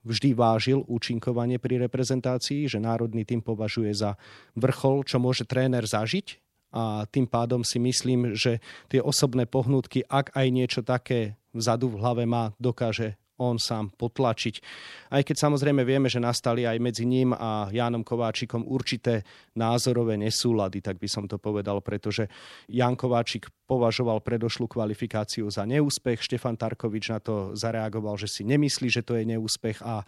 vždy vážil účinkovanie pri reprezentácii, že národný tým považuje za vrchol, čo môže tréner zažiť a tým pádom si myslím, že tie osobné pohnutky, ak aj niečo také vzadu v hlave má, dokáže on sám potlačiť. Aj keď samozrejme vieme, že nastali aj medzi ním a Jánom Kováčikom určité názorové nesúlady, tak by som to povedal, pretože Ján Kováčik považoval predošlú kvalifikáciu za neúspech, Štefan Tarkovič na to zareagoval, že si nemyslí, že to je neúspech a